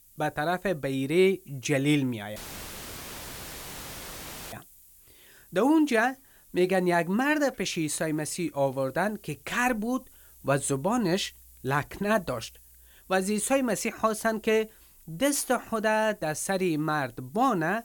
به طرف بیره جلیل آیا. در اونجا میگن یک مرد پیش ایسای مسیح آوردن که کر بود و زبانش لکنه داشت و از ایسای مسیح حاسن که دست خود در سری مرد بانه